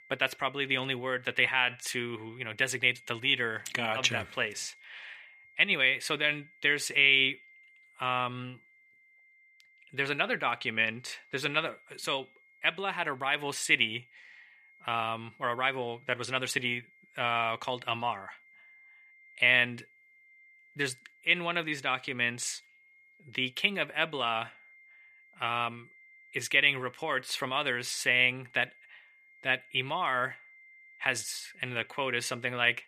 but that's probably the only word that they had to, you know, designate the leader gotcha. of that place. Anyway, so then there's a um, there's another document. There's another. So Ebla had a rival city, um, or a rival that was another city uh, called Amar, and. There's in one of these documents, the king of Ebla um, is getting reports from others saying that that Imar has and the quote is something like,